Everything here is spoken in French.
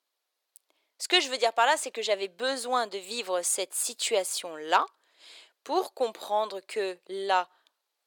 ce que je veux dire par là, c'est que j'avais besoin de vivre cette situation-là pour comprendre que là,